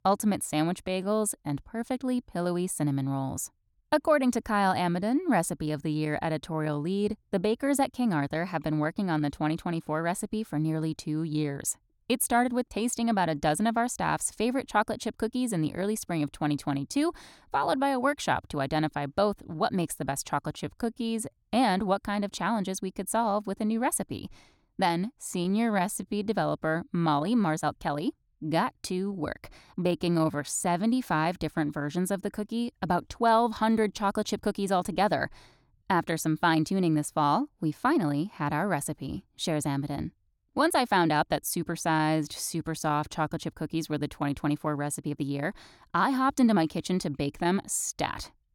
Ultimate Sandwich bagels, and perfectly pillowy cinnamon rolls. According to Kyle Amidon, Recipe of the Year editorial lead, the bakers at King Arthur have been working on the 2024 recipe for nearly two years. It started with tasting about a dozen of our staff's favorite chocolate chip cookies in the early spring of 2022, followed by a workshop to identify both what makes the best chocolate chip cookies and what kind of challenges we could solve with a new recipe. Then, senior recipe developer Molly Marzelt Kelly. Got to work, baking over 75 different versions of the cookie, about 1,200 chocolate chip cookies altogether. After some fine tuning this fall, we finally had our recipe, shares Ambidin. Once I found out that supersized, super soft chocolate chip cookies were the 2024 recipe of the year, I hopped into my kitchen to bake them stat.